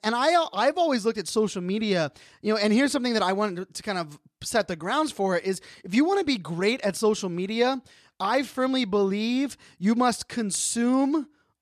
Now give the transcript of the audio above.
and i i've always looked at social media you know and here's something that i wanted to kind of set the grounds for is if you want to be great at social media i firmly believe you must consume